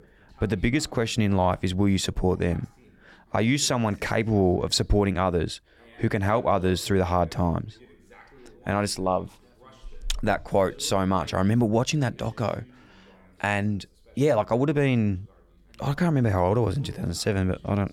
but the biggest question in life is will you support them are you someone capable of supporting others, who can help others through the hard times? And I just love that quote so much. I remember watching that doco, and yeah, like I would have been—I can't remember how old I was in 2007, but I